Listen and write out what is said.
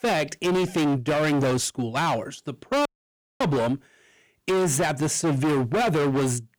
anything during those school hours the problem is that the severe weather was